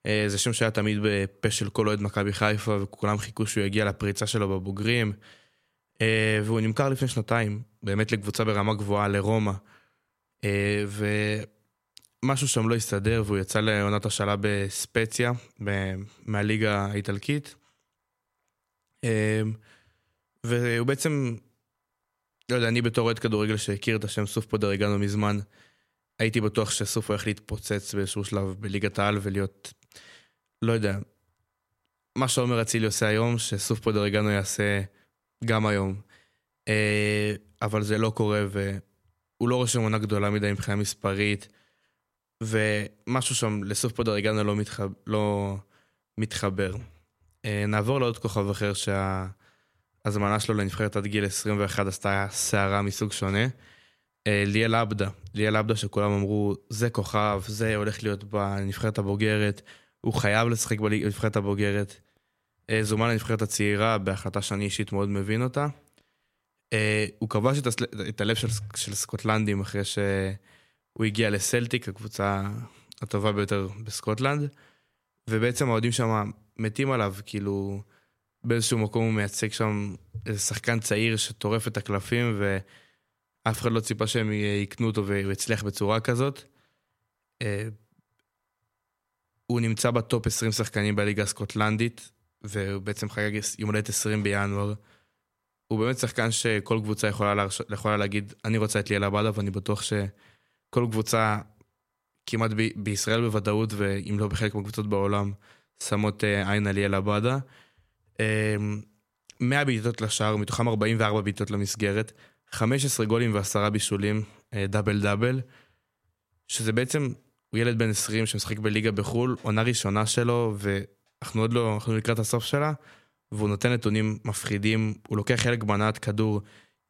זה שם שהיה תמיד בפה של כל אוהד מכבי חיפה, וכולם חיכו שהוא יגיע לפריצה שלו בבוגרים, והוא נמכר לפני שנתיים. באמת לקבוצה ברמה גבוהה, לרומא. ומשהו שם לא הסתדר, והוא יצא לעונת השאלה בספציה, מהליגה האיטלקית. והוא בעצם, לא יודע, אני בתור אוהד כדורגל שהכיר את השם סוף פודריגנו מזמן, הייתי בטוח שסוף הולך להתפוצץ באיזשהו שלב בליגת העל ולהיות, לא יודע, מה שעומר אצילי עושה היום, שסוף פודריגנו יעשה גם היום. Uh, אבל זה לא קורה והוא לא רושם עונה גדולה מדי מבחינה מספרית ומשהו שם לסוף פודר פודריגן לא מתחבר. Uh, נעבור לעוד כוכב אחר שההזמנה שלו לנבחרת עד גיל 21 עשתה סערה מסוג שונה, uh, ליאל עבדה, ליאל עבדה שכולם אמרו זה כוכב, זה הולך להיות בנבחרת הבוגרת, הוא חייב לשחק בנבחרת הבוגרת. Uh, זומן לנבחרת הצעירה בהחלטה שאני אישית מאוד מבין אותה. הוא כבש את, ה- את הלב של-, של סקוטלנדים אחרי שהוא הגיע לסלטיק, הקבוצה הטובה ביותר בסקוטלנד. ובעצם האוהדים שם מתים עליו, כאילו באיזשהו מקום הוא מייצג שם איזה שחקן צעיר שטורף את הקלפים ואף אחד לא ציפה שהם יקנו אותו ויצליח בצורה כזאת. הוא נמצא בטופ 20 שחקנים בליגה הסקוטלנדית, ובעצם חגג יום הולדת 20 בינואר. הוא באמת שחקן שכל קבוצה יכולה, להש... יכולה להגיד, אני רוצה את ליאלה באדה ואני בטוח שכל קבוצה כמעט בישראל בוודאות, ואם לא בחלק מהקבוצות בעולם, שמות עין על ליאלה באדה. 100 בעיטות לשער, מתוכם 44 בעיטות למסגרת, 15 גולים ועשרה בישולים, דאבל דאבל, שזה בעצם, הוא ילד בן 20 שמשחק בליגה בחול, עונה ראשונה שלו, ואנחנו עוד לא, אנחנו לקראת הסוף שלה. והוא נותן נתונים מפחידים, הוא לוקח חלק בהנעת כדור